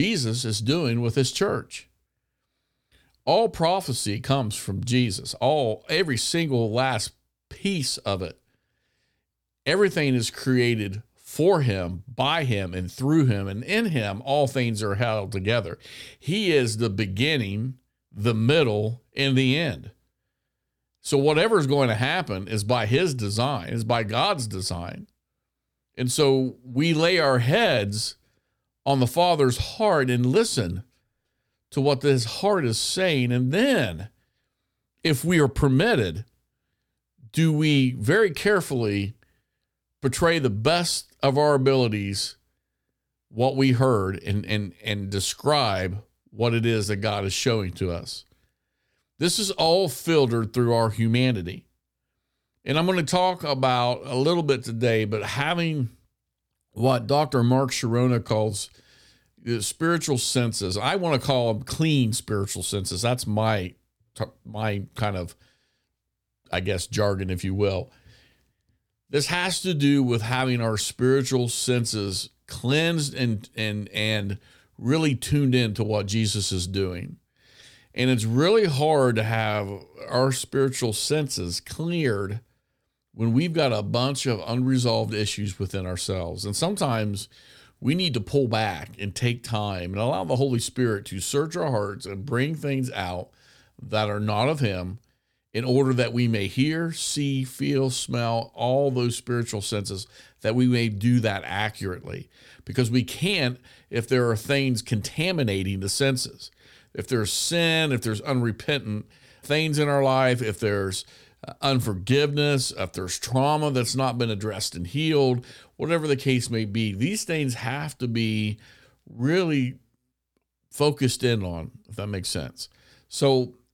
is doing with his church. All prophecy comes from Jesus. All every single last piece of it. Everything is created for him, by him and through him and in him all things are held together. He is the beginning, the middle and the end. So, whatever is going to happen is by his design, is by God's design. And so, we lay our heads on the Father's heart and listen to what his heart is saying. And then, if we are permitted, do we very carefully portray the best of our abilities what we heard and, and, and describe what it is that God is showing to us? This is all filtered through our humanity. And I'm going to talk about a little bit today, but having what Dr. Mark Sharona calls the spiritual senses. I want to call them clean spiritual senses. That's my, my kind of, I guess, jargon, if you will. This has to do with having our spiritual senses cleansed and, and, and really tuned into what Jesus is doing. And it's really hard to have our spiritual senses cleared when we've got a bunch of unresolved issues within ourselves. And sometimes we need to pull back and take time and allow the Holy Spirit to search our hearts and bring things out that are not of Him in order that we may hear, see, feel, smell all those spiritual senses, that we may do that accurately. Because we can't if there are things contaminating the senses if there's sin if there's unrepentant things in our life if there's unforgiveness if there's trauma that's not been addressed and healed whatever the case may be these things have to be really focused in on if that makes sense so